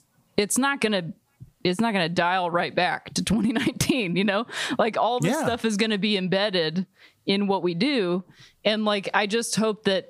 it's not gonna it's not gonna dial right back to 2019 you know like all this yeah. stuff is gonna be embedded in what we do and like i just hope that